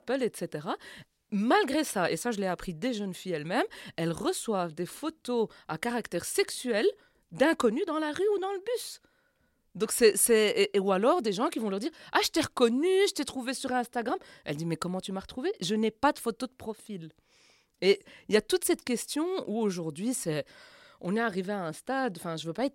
etc., malgré ça, et ça je l'ai appris des jeunes filles elles-mêmes, elles reçoivent des photos à caractère sexuel d'inconnues dans la rue ou dans le bus. Donc c'est, c'est, et, et, ou alors des gens qui vont leur dire ⁇ Ah, je t'ai reconnu, je t'ai trouvé sur Instagram ⁇ Elle dit ⁇ Mais comment tu m'as retrouvée Je n'ai pas de photo de profil. Et il y a toute cette question où aujourd'hui, c'est... On est arrivé à un stade, enfin, je ne veux pas